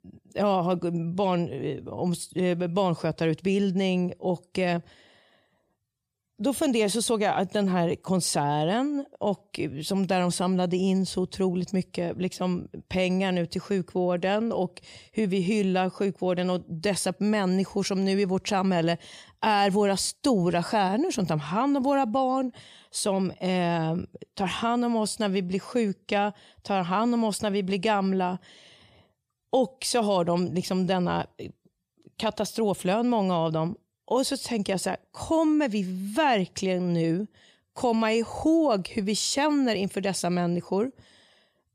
ja, har barn, eh, barnskötarutbildning. Och, eh, då funderade jag, så såg jag att den här konserten och som där de samlade in så otroligt mycket liksom pengar nu till sjukvården och hur vi hyllar sjukvården och dessa människor som nu i vårt samhälle är våra stora stjärnor som tar hand om våra barn, som eh, tar hand om oss när vi blir sjuka, tar hand om oss när vi blir gamla. Och så har de liksom denna katastroflön, många av dem, och så tänker jag så här, kommer vi verkligen nu komma ihåg hur vi känner inför dessa människor